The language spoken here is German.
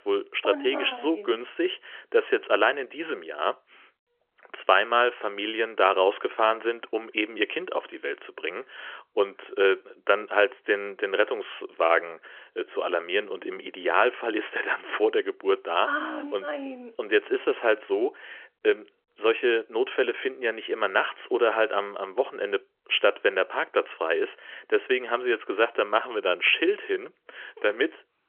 wohl strategisch oh so günstig, dass jetzt allein in diesem Jahr zweimal Familien da rausgefahren sind, um eben ihr Kind auf die Welt zu bringen und äh, dann halt den, den Rettungswagen äh, zu alarmieren. Und im Idealfall ist er dann vor der Geburt da. Oh nein. Und und jetzt ist es halt so, äh, solche Notfälle finden ja nicht immer nachts oder halt am, am Wochenende statt, wenn der Parkplatz frei ist. Deswegen haben sie jetzt gesagt, dann machen wir da ein Schild hin, damit